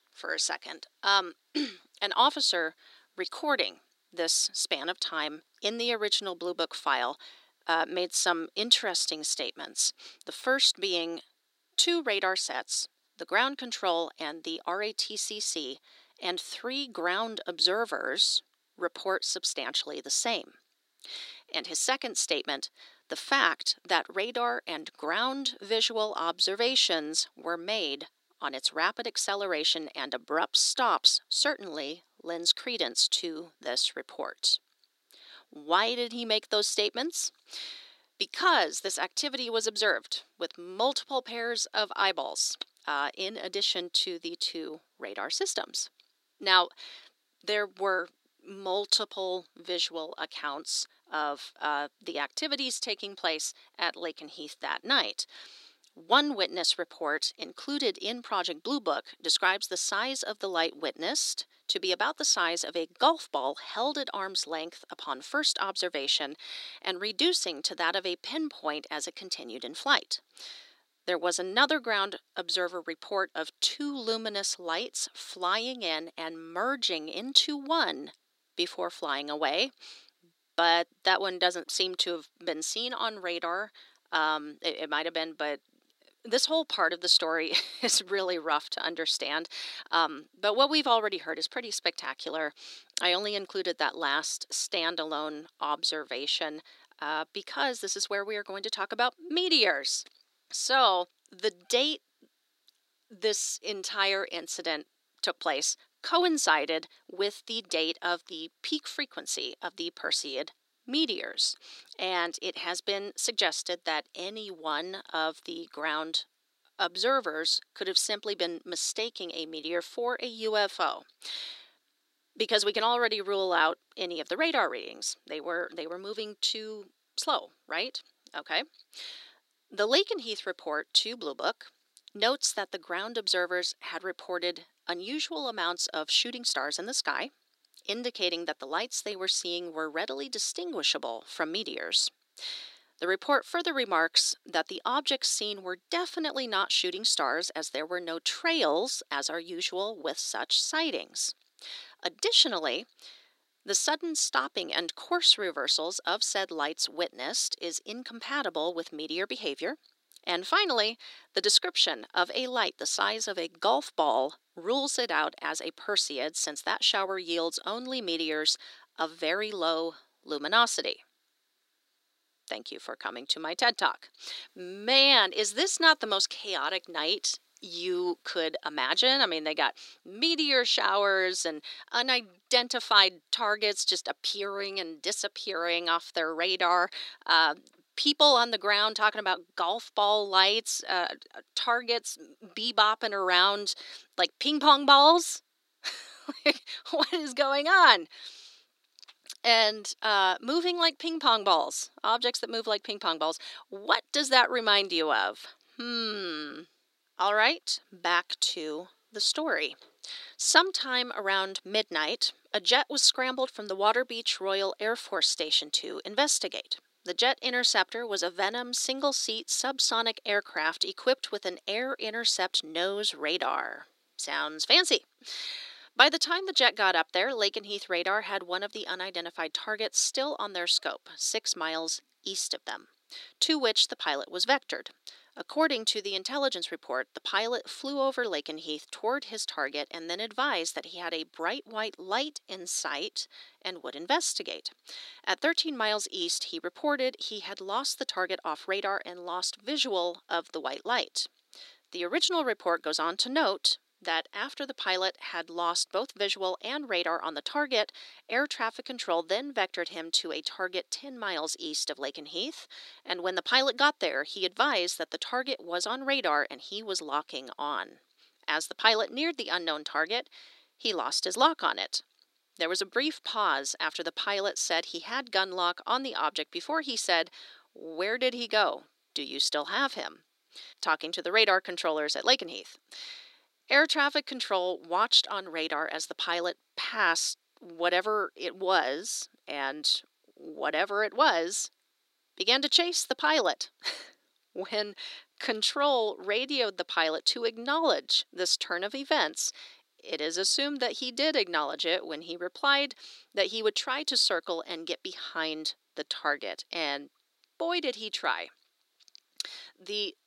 for a second. Um, an officer recording this span of time in the original Blue Book file uh, made some interesting statements, the first being two radar sets the ground control and the ratcc and three ground observers report substantially the same and his second statement the fact that radar and ground visual observations were made on its rapid acceleration and abrupt stops certainly lends credence to this report why did he make those statements because this activity was observed with multiple pairs of eyeballs uh, in addition to the two radar systems. Now, there were multiple visual accounts of uh, the activities taking place at Lake and Heath that night. One witness report included in Project Blue Book describes the size of the light witnessed to be about the size of a golf ball held at arm's length upon first observation and reducing to that of a pinpoint as it continued in flight. There was another ground observer report of two luminous lights flying in and merging into one before flying away, but that one doesn't seem to have been seen on radar. Um, it it might have been, but this whole part of the story is really rough to understand. Um, but what we've already heard is pretty spectacular. I only included that last standalone observation uh, because this is where we are going to talk about meteors. So, the date this entire incident took place coincided with the date of the peak frequency of the Perseid meteors, and it has been suggested that any one of the ground observers could have simply been mistaking a meteor for a UFO. Because we can already rule out any of the radar readings. They were they were moving too slow, right? Okay. The Lake and Heath report to Blue Book notes that the ground observers had reported unusual amounts of shooting stars in the sky, indicating that the lights they were seeing were readily distinguishable from meteors. The report further remarks that the objects seen were definitely not shooting stars, as there were no trails as are usual with such sightings. Additionally, the sudden stopping and course reversals of said lights witnessed is incompatible with meteor behavior. And finally, the description of a light the size of a golf ball rules it out as a Perseid since that shower yields only meteors of very low luminosity. Thank you for coming to my TED Talk. Man, is this not the most chaotic night? You could imagine. I mean, they got meteor showers and unidentified targets just appearing and disappearing off their radar. Uh, people on the ground talking about golf ball lights, uh, targets bebopping around like ping pong balls. like, what is going on? And uh, moving like ping pong balls, objects that move like ping pong balls. What does that remind you of? Hmm. All right, back to the story. Sometime around midnight, a jet was scrambled from the Water Beach Royal Air Force Station to investigate. The jet interceptor was a venom single-seat subsonic aircraft equipped with an air intercept nose radar. Sounds fancy. By the time the jet got up there, Lake and Heath radar had one of the unidentified targets still on their scope, six miles east of them, to which the pilot was vectored. According to the intelligence report, the pilot flew over Lakenheath toward his target and then advised that he had a bright white light in sight and would investigate. At 13 miles east, he reported he had lost the target off radar and lost visual of the white light. The original report goes on to note. That after the pilot had lost both visual and radar on the target, air traffic control then vectored him to a target 10 miles east of Lakenheath. And, and when the pilot got there, he advised that the target was on radar and he was locking on. As the pilot neared the unknown target, he lost his lock on it. There was a brief pause after the pilot said he had gun lock on the object before he said, Where did he go? Do you still have him? Talking to the radar controllers at Lakenheath. Air traffic control watched on radar as the pilot passed whatever it was, and whatever it was, began to chase the pilot. when control radioed the pilot to acknowledge this turn of events, it is assumed that he did acknowledge it when he replied that he would try to circle and get behind the target. And boy, did he try! the